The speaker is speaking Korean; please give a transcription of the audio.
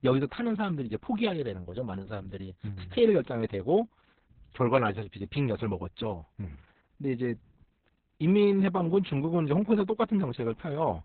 여기서 타는 사람들이 이제 포기하게 되는 거죠. 많은 사람들이. 음. 스테이를 결정하게 되고, 결과는 아시다시피, 이제, 빅 엿을 먹었죠. 음. 근데 이제, 인민해방군, 중국은 이제 홍콩에서 똑같은 정책을 펴요.